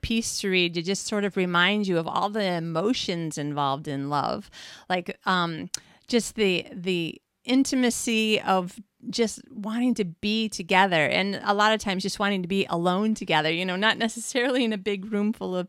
piece to read to just sort of remind you of all the emotions involved in love, like um, just the the intimacy of just wanting to be together and a lot of times just wanting to be alone together you know not necessarily in a big room full of